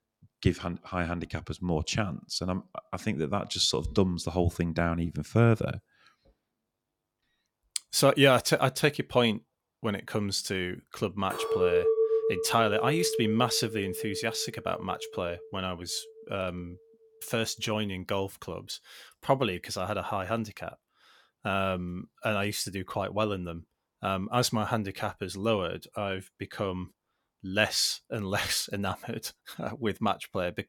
Give high handicappers more chance. And I'm, I think that that just sort of dumbs the whole thing down even further. So, yeah, I, t- I take your point when it comes to club match play entirely. I used to be massively enthusiastic about match play when I was um, first joining golf clubs, probably because I had a high handicap um, and I used to do quite well in them. Um, as my handicap has lowered, I've become. Less and less enamored with match play but